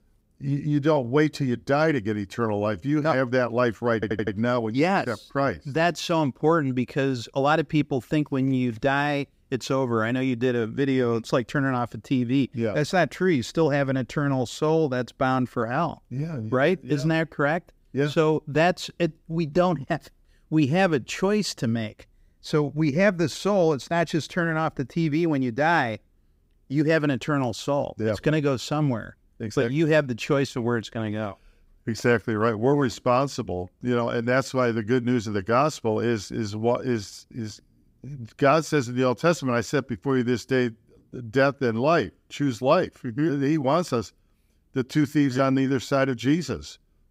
you, you don't wait till you die to get eternal life. You no. have that life right now when you yes. accept Christ. That's so important because a lot of people think when you die, it's over. I know you did a video. It's like turning off a TV. Yeah. that's not true. You still have an eternal soul that's bound for hell. Yeah, right. Yeah. Isn't that correct? Yeah. So that's it. We don't have. We have a choice to make. So we have the soul. It's not just turning off the TV when you die. You have an eternal soul. Yep. It's gonna go somewhere. Exactly. You have the choice of where it's gonna go. Exactly right. We're responsible. You know, and that's why the good news of the gospel is is what is is God says in the old testament, I set before you this day death and life. Choose life. He wants us the two thieves on either side of Jesus.